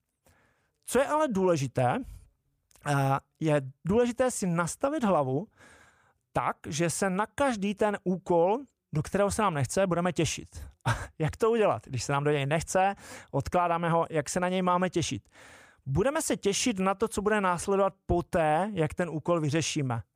Co je ale důležité, je důležité si nastavit hlavu, takže se na každý ten úkol, do kterého se nám nechce, budeme těšit. A jak to udělat? Když se nám do něj nechce, odkládáme ho, jak se na něj máme těšit? Budeme se těšit na to, co bude následovat poté, jak ten úkol vyřešíme.